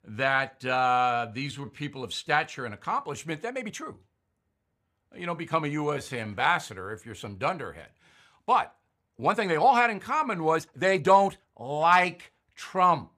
that uh, these were people of stature and accomplishment that may be true you know become a u.s ambassador if you're some dunderhead but one thing they all had in common was they don't like trump